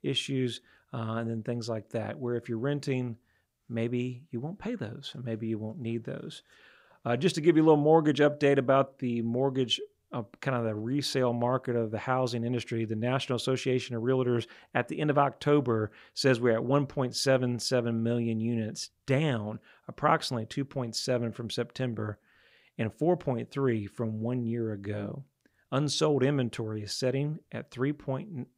issues, uh, and then things like that. Where if you're renting, maybe you won't pay those and maybe you won't need those. Uh, just to give you a little mortgage update about the mortgage, uh, kind of the resale market of the housing industry, the National Association of Realtors at the end of October says we're at 1.77 million units down, approximately 2.7 from September and 4.3 from one year ago unsold inventory is setting at